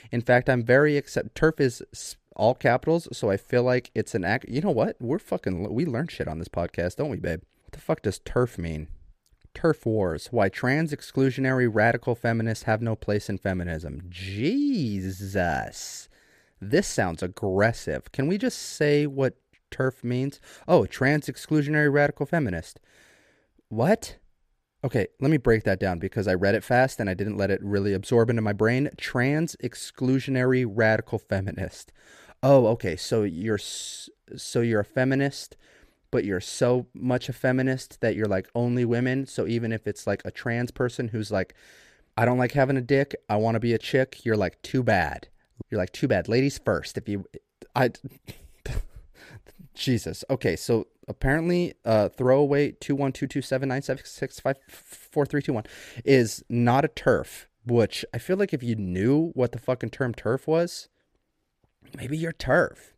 In fact, I'm very except turf is all capitals, so I feel like it's an act. You know what? We're fucking. We learned shit on this podcast, don't we, babe? What the fuck does turf mean? Turf wars. Why trans exclusionary radical feminists have no place in feminism? Jesus. This sounds aggressive. Can we just say what turf means? Oh, trans-exclusionary radical feminist. What? Okay, let me break that down because I read it fast and I didn't let it really absorb into my brain. Trans-exclusionary radical feminist. Oh, okay. So you're so you're a feminist, but you're so much a feminist that you're like only women, so even if it's like a trans person who's like I don't like having a dick, I want to be a chick, you're like too bad you're like too bad ladies first if you i jesus okay so apparently uh throwaway 2122797654321 is not a turf which i feel like if you knew what the fucking term turf was maybe you're turf